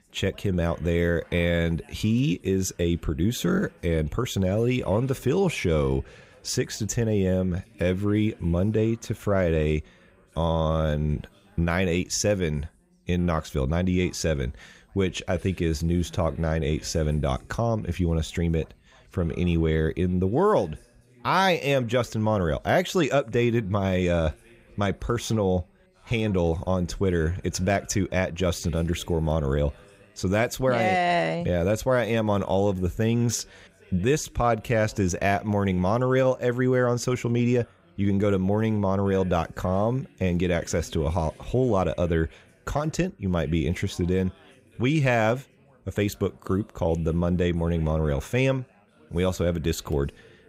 Check him out there. And he is a producer and personality on the Phil Show 6 to 10 a.m. every Monday to Friday on 987 in Knoxville, 987, which I think is newstalk987.com. If you want to stream it from anywhere in the world, I am Justin Monorail. I actually updated my uh, my personal handle on Twitter. It's back to at Justin underscore Monorail. So that's where Yay. I, yeah, that's where I am on all of the things. This podcast is at Morning Monorail everywhere on social media. You can go to morningmonorail.com and get access to a ho- whole lot of other content you might be interested in. We have a Facebook group called the Monday Morning Monorail fam. We also have a discord.